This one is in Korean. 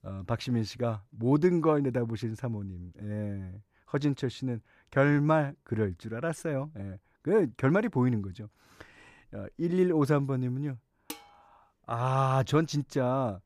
어, 박시민 씨가 모든 걸 내다보신 사모님. 예. 허진철 씨는 결말 그럴 줄 알았어요. 예. 그 결말이 보이는 거죠. 1153번님은요. 아, 전 진짜